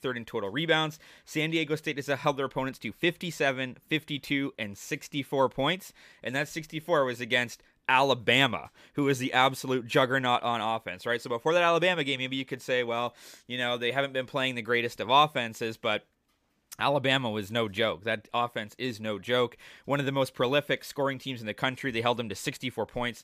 in total rebounds. San Diego State has held their opponents to 57, 52, and 64 points. And that 64 was against Alabama, who is the absolute juggernaut on offense, right? So before that Alabama game, maybe you could say, well, you know, they haven't been playing the greatest of offenses, but. Alabama was no joke. That offense is no joke. One of the most prolific scoring teams in the country. They held them to 64 points,